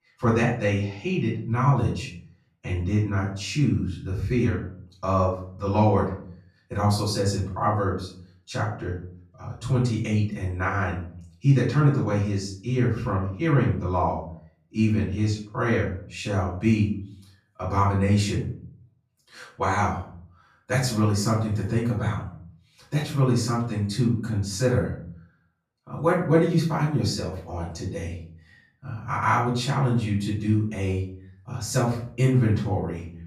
for that they hated knowledge and did not choose the fear of the lord it also says in proverbs chapter uh, twenty eight and nine he that turneth away his ear from hearing the law even his prayer shall be abomination wow. That's really something to think about. That's really something to consider. Uh, where, where do you find yourself on today? Uh, I would challenge you to do a uh, self-inventory